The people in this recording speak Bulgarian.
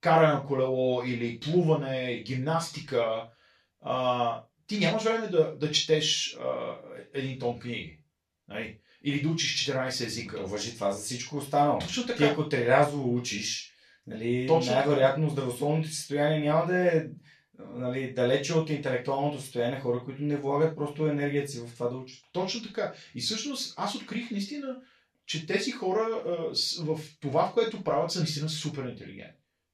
каране на колело или плуване или гимнастика, а, ти нямаш време да, да четеш а, един тон книги. Нали? Или да учиш 14 езика. То въжи това въжи за всичко останало. Точно така. Ти, ако триразово учиш, нали, най-вероятно, е това... здравословното ти състояние няма да е нали, далече от интелектуалното състояние хора, които не влагат просто енергията си в това да учат. Точно така. И всъщност аз открих наистина, че тези хора в това, в което правят, са наистина супер интелигентни